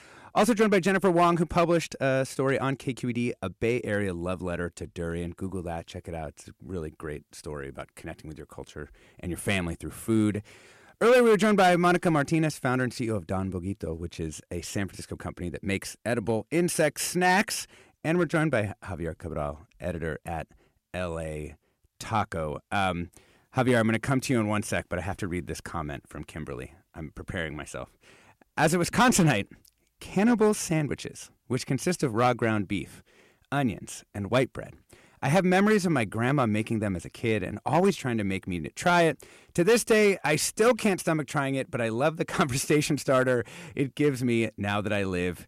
Also joined by Jennifer Wong, who published a story on KQED, a Bay Area Love Letter to Durian. Google that, check it out. It's a really great story about connecting with your culture and your family through food. Earlier, we were joined by Monica Martinez, founder and CEO of Don Boguito, which is a San Francisco company that makes edible insect snacks and we're joined by javier cabral editor at la taco um, javier i'm going to come to you in one sec but i have to read this comment from kimberly i'm preparing myself as was wisconsinite cannibal sandwiches which consist of raw ground beef onions and white bread i have memories of my grandma making them as a kid and always trying to make me to try it to this day i still can't stomach trying it but i love the conversation starter it gives me now that i live